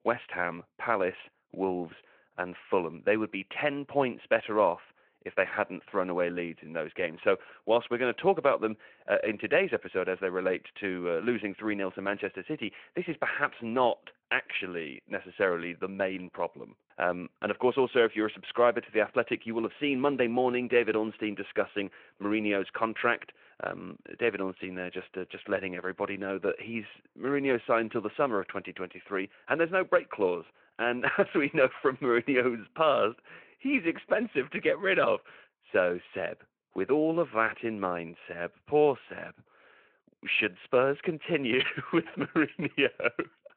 West Ham, Palace, Wolves, and Fulham. They would be 10 points better off. If they hadn't thrown away leads in those games. So, whilst we're going to talk about them uh, in today's episode as they relate to uh, losing 3 0 to Manchester City, this is perhaps not actually necessarily the main problem. Um, and of course, also, if you're a subscriber to The Athletic, you will have seen Monday morning David Ornstein discussing Mourinho's contract. Um, David Ornstein there just, uh, just letting everybody know that he's Mourinho signed until the summer of 2023 and there's no break clause. And as we know from Mourinho's past, He's expensive to get rid of. So Seb, with all of that in mind, Seb, poor Seb. Should Spurs continue with Mourinho?